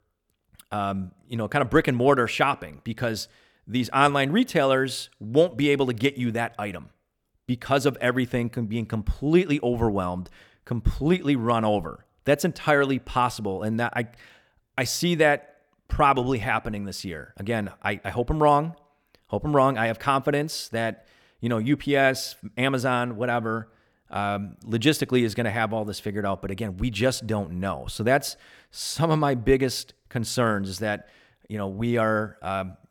um, you know, kind of brick and mortar shopping because these online retailers won't be able to get you that item because of everything can being completely overwhelmed, completely run over. That's entirely possible. And that I, I see that probably happening this year. Again, I, I hope I'm wrong. Hope I'm wrong. I have confidence that you know, UPS, Amazon, whatever, um, logistically is gonna have all this figured out. But again, we just don't know. So that's some of my biggest concerns is that you know, we are uh,